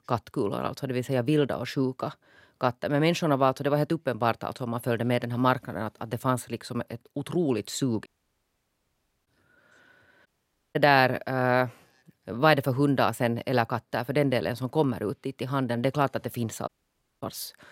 alltså det vill säga vilda och sjuka katter. Men människorna var alltså, det var helt uppenbart alltså, om man följde med den här marknaden att, att det fanns liksom ett otroligt sug det där äh, Vad är det för hundar eller för den delen som kommer ut i handen. Det är klart att det finns alltså ansvars